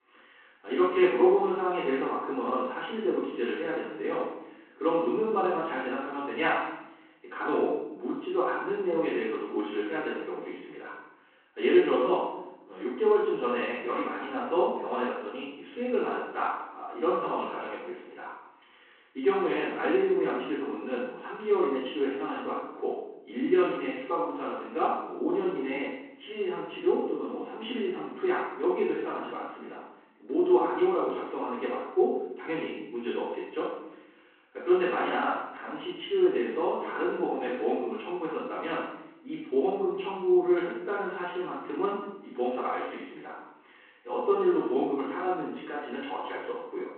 이렇게 물어보는 사항에 대해서만큼은 사실대로 기재를 해야 되는데요. 그럼 묻는 말에만 잘 대답하면 되냐? 간혹 묻지도 않는 내용에 대해서도 고지를 해야 되는 경우도 있습니다. 예를 들어서. 6개월쯤 전에 열이 많이 나서 병원에 갔더니 수액을 맞았다. 아, 이런 상황을 가정해 보겠습니다. 이 경우엔 알릴무 리 양식에서 묻는 뭐 3개월 이내 치료에 해당하지도 않고 1년 이내 추가 검사라든가 뭐 5년 이내 7일 이상 치료 또는 뭐 30일 이상 투약 여기에도 해당하지도 않습니다. 모두 아니오라고 작성하는 게 맞고 당연히 문제도 없겠죠. 그런데 만약 당시 치료에 대해서 다른 보험에 보험금을 청구했었다면 이 보험금 청구를 했다는 사실만큼은 이 보험사가 알수 있습니다 어떤 일로 보험금을 타갔는지까지는 정확히 알수 없고요